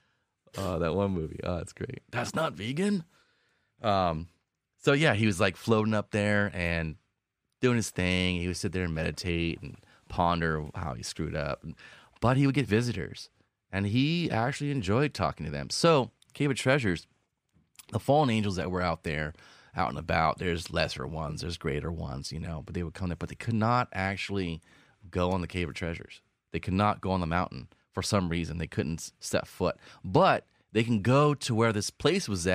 Oh, that one movie. Oh, that's great. That's not vegan. Um, so yeah, he was like floating up there and doing his thing. He would sit there and meditate and ponder how he screwed up. But he would get visitors, and he actually enjoyed talking to them. So, Cave of Treasures, the fallen angels that were out there, out and about. There's lesser ones. There's greater ones. You know, but they would come there. But they could not actually go on the Cave of Treasures. They could not go on the mountain. For some reason they couldn't step foot. But they can go to where this place was